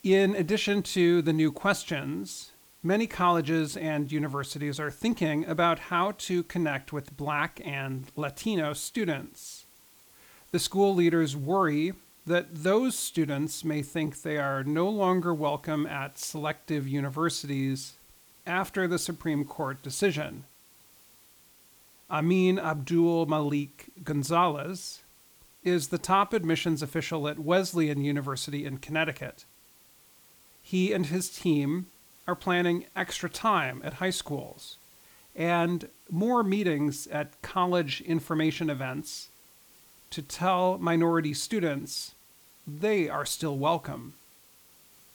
In addition to the new questions, many colleges and universities are thinking about how to connect with Black and Latino students. The school leaders worry that those students may think they are no longer welcome at selective universities. After the Supreme Court decision, Amin Abdul Malik Gonzalez is the top admissions official at Wesleyan University in Connecticut. He and his team are planning extra time at high schools and more meetings at college information events to tell minority students they are still welcome.